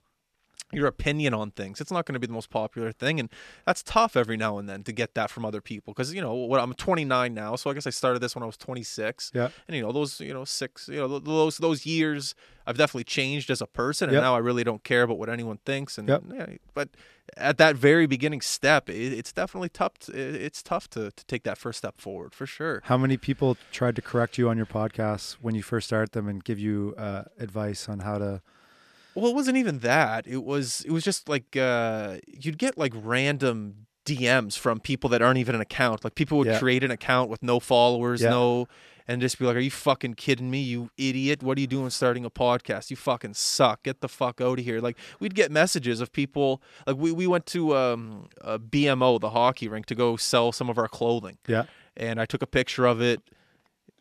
your opinion on things it's not going to be the most popular thing and that's tough every now and then to get that from other people because you know what i'm 29 now so i guess i started this when i was 26 yeah and you know those you know six you know those those years i've definitely changed as a person and yep. now i really don't care about what anyone thinks and yep. yeah, but at that very beginning step it, it's definitely tough to, it, it's tough to, to take that first step forward for sure how many people tried to correct you on your podcast when you first started them and give you uh, advice on how to well, it wasn't even that. It was it was just like uh, you'd get like random DMs from people that aren't even an account. Like people would yeah. create an account with no followers, yeah. no and just be like, "Are you fucking kidding me? You idiot. What are you doing starting a podcast? You fucking suck. Get the fuck out of here." Like we'd get messages of people like we, we went to um, a BMO the hockey rink to go sell some of our clothing. Yeah. And I took a picture of it,